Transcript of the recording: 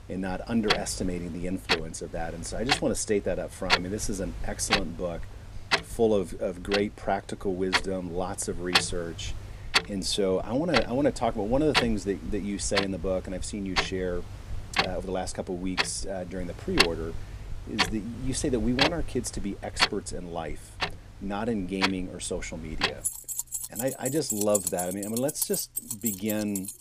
and not underestimating the influence of that? And so I just want to state that up front. I mean, this is an excellent book, full of, of great practical wisdom, lots of research. And so I wanna I want to talk about one of the things that, that you say in the book, and I've seen you share uh, over the last couple of weeks uh, during the pre order, is that you say that we want our kids to be experts in life, not in gaming or social media. And I, I just love that. I mean, I mean, let's just begin